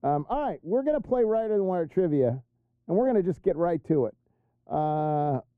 Um, all right, we're going to play right Than Wire Trivia, and we're going to just get right to it. Uh,